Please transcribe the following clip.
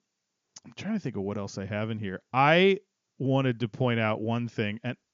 um i'm trying to think of what else i have in here i wanted to point out one thing and